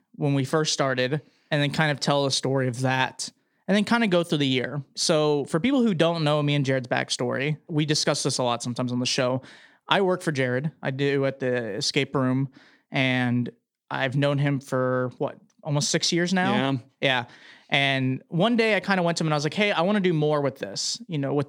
when we first started and then kind of tell the story of that. And then kind of go through the year. So for people who don't know me and Jared's backstory, we discuss this a lot sometimes on the show. I work for Jared. I do at the escape room, and I've known him for what almost six years now. Yeah. Yeah. And one day I kind of went to him and I was like, "Hey, I want to do more with this. You know,